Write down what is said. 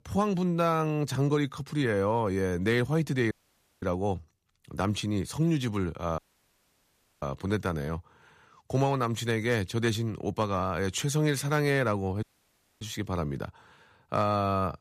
아, 포항 분당 장거리 커플이에요. 예, 내일 화이트데이라고 남친이 성류집을아 보냈다네요. 고마운 남친에게 저 대신 오빠가 최성일 사랑해라고 해 주시기 바랍니다. 아